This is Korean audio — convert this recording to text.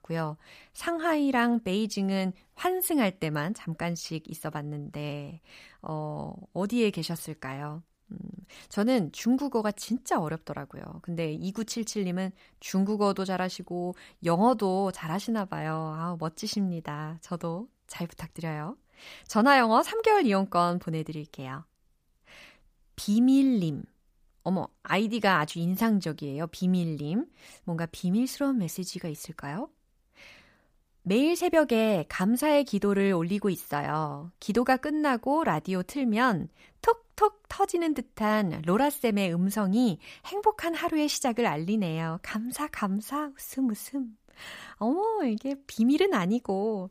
상하이랑 베이징은 환승할 때만 잠깐씩 있어 봤는데. 어, 어디에 계셨을까요? 음, 저는 중국어가 진짜 어렵더라고요. 근데 2977님은 중국어도 잘하시고 영어도 잘하시나 봐요. 아, 멋지십니다. 저도 잘 부탁드려요. 전화 영어 3개월 이용권 보내드릴게요. 비밀님. 어머, 아이디가 아주 인상적이에요. 비밀님. 뭔가 비밀스러운 메시지가 있을까요? 매일 새벽에 감사의 기도를 올리고 있어요. 기도가 끝나고 라디오 틀면 톡톡 터지는 듯한 로라쌤의 음성이 행복한 하루의 시작을 알리네요. 감사, 감사, 웃음, 웃음. 어머 이게 비밀은 아니고